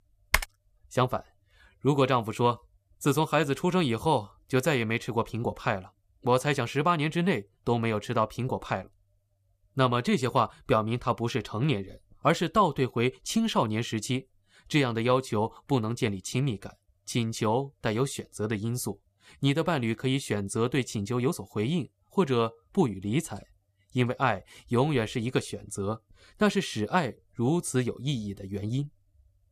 。相反，如果丈夫说，自从孩子出生以后，就再也没吃过苹果派了，我猜想十八年之内都没有吃到苹果派了。那么这些话表明他不是成年人，而是倒退回青少年时期。这样的要求不能建立亲密感，请求带有选择的因素。你的伴侣可以选择对请求有所回应，或者不予理睬，因为爱永远是一个选择，那是使爱如此有意义的原因